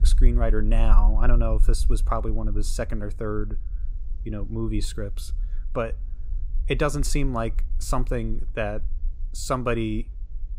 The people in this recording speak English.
screenwriter now. i don't know if this was probably one of his second or third, you know, movie scripts, but it doesn't seem like something that somebody